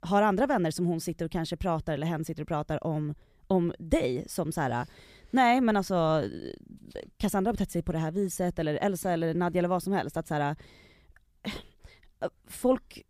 har andra vänner som hon sitter och kanske pratar, eller hon sitter och pratar om, om dig som så här nej men alltså Cassandra har betett sig på det här viset, eller Elsa eller Nadja eller vad som helst. Att så här, Folk,